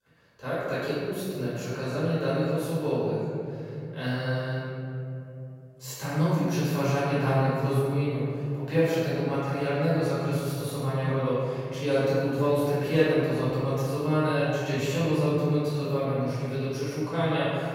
tak, takie ustne przekazanie danych osobowych e, stanowi przetwarzanie danych w rozumieniu po pierwsze tego materialnego zakresu stosowania RODO, czyli artykuł 2 ustęp 1, to zautomatyzowane, czy częściowo zautomatyzowane, możliwe do przeszukania,